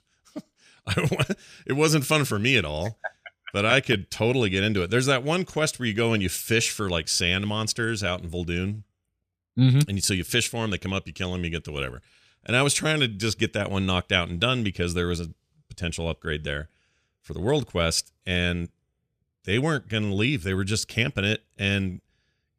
I, it wasn't fun for me at all. But I could totally get into it. There's that one quest where you go and you fish for like sand monsters out in Voldoon. Mm-hmm. And so you fish for them, they come up, you kill them, you get to whatever. And I was trying to just get that one knocked out and done because there was a potential upgrade there for the world quest. And they weren't going to leave. They were just camping it and